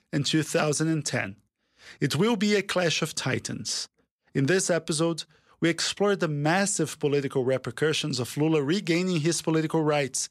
and 2010. It will be a clash of titans. In this episode, we explore the massive political repercussions of Lula regaining his political rights.